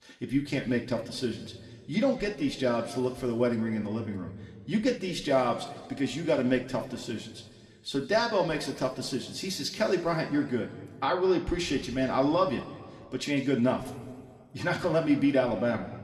if you can't make tough decisions you don't get these jobs to look for the wedding ring in the living room you get these jobs because you got to make tough decisions so dabo makes the tough decisions he says kelly bryant you're good i really appreciate you man i love you but you ain't good enough you're not going to let me beat alabama